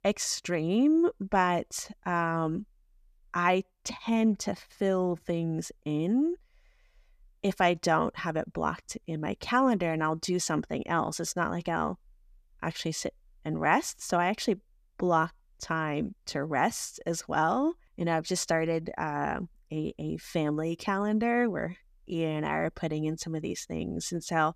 extreme but um, I tend to fill things in if I don't have it blocked in my calendar and I'll do something else it's not like I'll actually sit and rest so I actually block time to rest as well you know I've just started uh, a, a family calendar where Ian and I are putting in some of these things and so